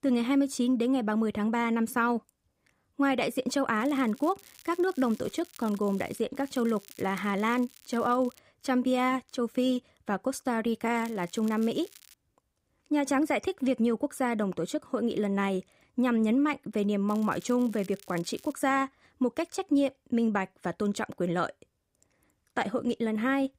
từ ngày 29 đến ngày 30 tháng 3 năm sau. Ngoài đại diện châu Á là Hàn Quốc, các nước đồng tổ chức còn gồm đại diện các châu lục là Hà Lan, châu Âu, Zambia, châu Phi và Costa Rica là Trung Nam Mỹ. Nhà Trắng giải thích việc nhiều quốc gia đồng tổ chức hội nghị lần này nhằm nhấn mạnh về niềm mong mỏi chung về việc quản trị quốc gia một cách trách nhiệm, minh bạch và tôn trọng quyền lợi. Tại hội nghị lần 2,